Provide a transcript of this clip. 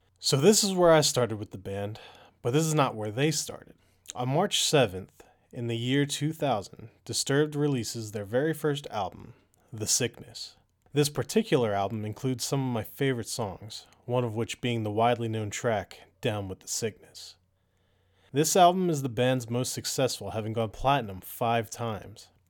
So, this is where I started with the band, but this is not where they started. On March 7th, in the year 2000, Disturbed releases their very first album, The Sickness. This particular album includes some of my favorite songs, one of which being the widely known track, Down with the Sickness. This album is the band's most successful, having gone platinum 5 times.